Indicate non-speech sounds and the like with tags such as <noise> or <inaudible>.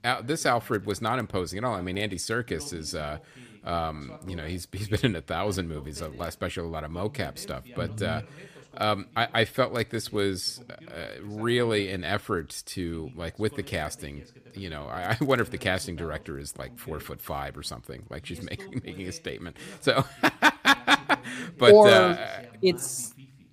this Alfred was not imposing at all. I mean, Andy Circus is, uh, um, you know, he's he's been in a thousand movies, especially a lot of mocap stuff. But mm-hmm. uh, um, I, I felt like this was uh, really an effort to, like, with the casting. You know, I, I wonder if the casting director is like four foot five or something. Like, she's making making a statement. So, <laughs> but uh, it's